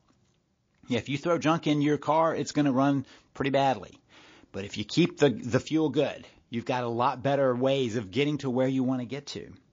If you throw junk in your car, it's going to run pretty badly. But if you keep the, the fuel good, you've got a lot better ways of getting to where you want to get to.